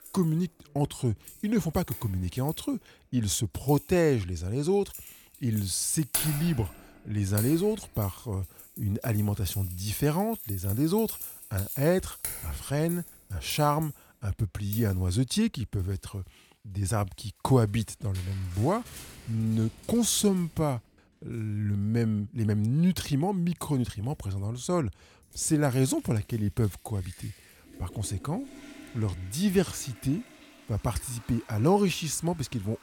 communiquent entre eux. Ils ne font pas que communiquer entre eux. Ils se protègent les uns les autres. Ils s'équilibrent les uns les autres par une alimentation différente les uns des autres. Un être, un frêne, un charme, un peuplier, un noisetier, qui peuvent être des arbres qui cohabitent dans le même bois, ne consomment pas le même, les mêmes nutriments, micronutriments présents dans le sol. C'est la raison pour laquelle ils peuvent cohabiter. Par conséquent, leur diversité va participer à l'enrichissement puisqu'ils vont